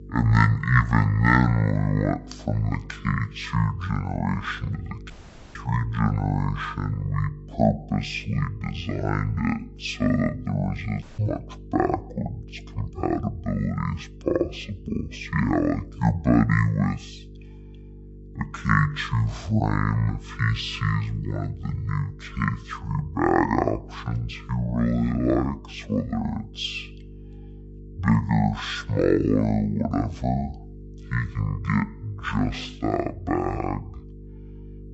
and then even then we went from the k2 generation to the k3 generation we purposely designed it so that there was as much backwards compatibility as possible so yeah like your buddy with a k2 frame if he sees one of the new k3 bag options he really likes whether it's bigger smaller whatever he can get just that bag